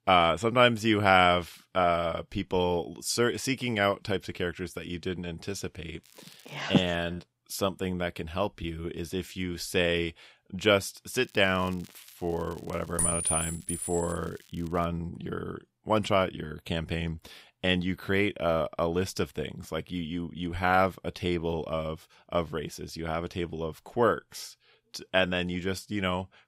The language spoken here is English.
uh, sometimes you have uh people ser- seeking out types of characters that you didn't anticipate, yeah. and something that can help you is if you say. Just sit down for whatever amount of time before you run your one shot your campaign, and you create a a list of things like you you you have a table of of races you have a table of quirks and then you just you know